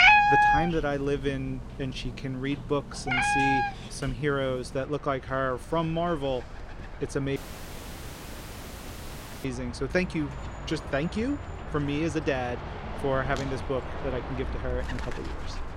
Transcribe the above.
the time that I live in and she can read books and see some heroes that look like her from Marvel, it's amazing. So thank you, just thank you for me as a dad for having this book that I can give to her in a couple of years.